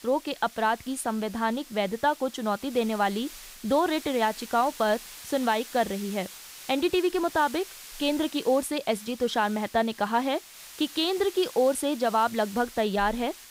के अपराध की संवैधानिक वैधता को चुनौती देने वाली दो रिट याचिकाओं पर सुनवाई कर रही है एनडीटीवी के मुताबिक केंद्र की ओर से एस डी तुषार मेहता ने कहा है कि केंद्र की ओर से जवाब लगभग तैयार है